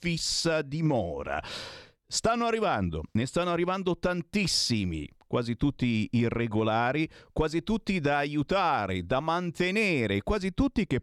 dimora. Stanno arrivando, ne stanno arrivando tantissimi. Quasi tutti irregolari, quasi tutti da aiutare, da mantenere, quasi tutti che